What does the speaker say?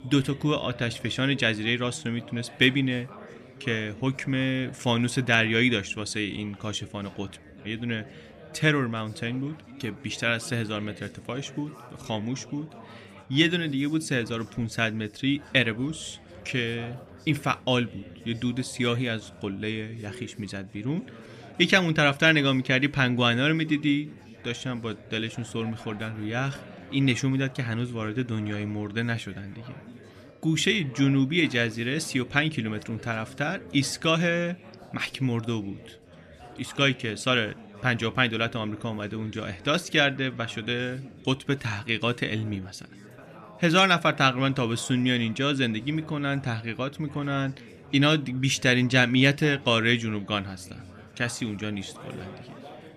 دو تا کوه آتش فشان جزیره راست رو میتونست ببینه که حکم فانوس دریایی داشت واسه این کاشفان قطب یه دونه ترور ماونتین بود که بیشتر از 3000 متر ارتفاعش بود و خاموش بود یه دونه دیگه بود 3500 متری اربوس که این فعال بود یه دود سیاهی از قله یخیش میزد بیرون یکی اون طرفتر نگاه میکردی پنگوانا رو میدیدی داشتن با دلشون سر میخوردن رو یخ این نشون میداد که هنوز وارد دنیای مرده نشدن دیگه گوشه جنوبی جزیره 35 کیلومتر اون طرفتر ایستگاه محک بود ایستگاهی که سال 55 دولت آمریکا اومده اونجا احداث کرده و شده قطب تحقیقات علمی مثلا هزار نفر تقریبا تابستون میان اینجا زندگی میکنن تحقیقات میکنن اینا بیشترین جمعیت قاره جنوبگان هستن کسی اونجا نیست کلا دیگه